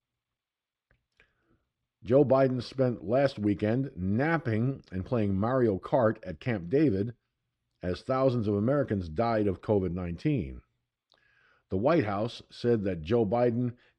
Joe Biden spent last weekend napping and playing Mario Kart at Camp David as thousands of Americans died of COVID 19. The White House said that Joe Biden